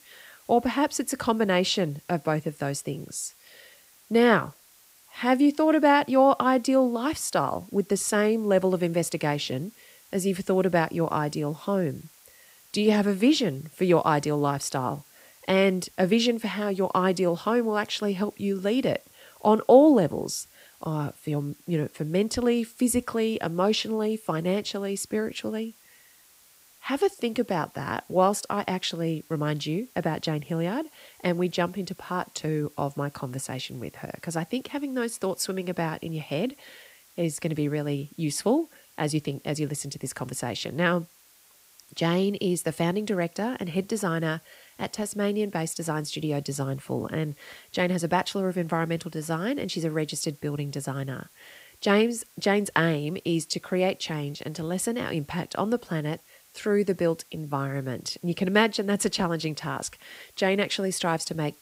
Or perhaps it's a combination of both of those things. Now, have you thought about your ideal lifestyle with the same level of investigation as you've thought about your ideal home? Do you have a vision for your ideal lifestyle and a vision for how your ideal home will actually help you lead it on all levels uh, for your, you know for mentally, physically, emotionally, financially, spiritually? have a think about that whilst i actually remind you about jane hilliard and we jump into part 2 of my conversation with her because i think having those thoughts swimming about in your head is going to be really useful as you think as you listen to this conversation now jane is the founding director and head designer at tasmanian based design studio designful and jane has a bachelor of environmental design and she's a registered building designer james jane's aim is to create change and to lessen our impact on the planet through the built environment. And you can imagine that's a challenging task. Jane actually strives to make